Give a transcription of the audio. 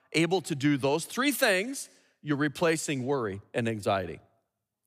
able to do those three things, you're replacing worry and anxiety.